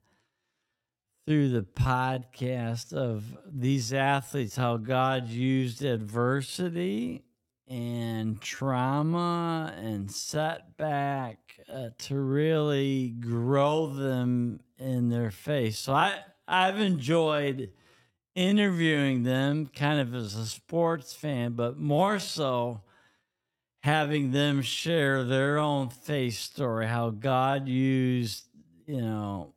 through the podcast of these athletes how god used adversity and trauma and setback uh, to really grow them in their faith so I, i've enjoyed interviewing them kind of as a sports fan but more so having them share their own faith story how god used you know